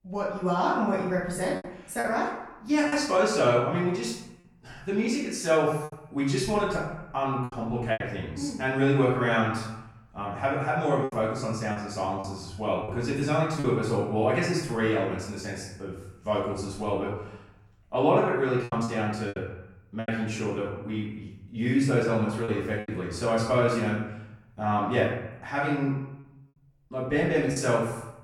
what you are and what you represent. Is that right? Yeah, I, I suppose so. I mean, we just, the music itself, we just wanted to. Uncomplicate things mm. and really work around, um, have have more of a focus on sounds and silences as well. Because if there's only two of us, or well, I guess there's three elements in the sense of vocals as well, but a lot of it really comes down to making sure that we use those elements really effectively. So I suppose, you know, um, yeah, having like Bam Bam itself,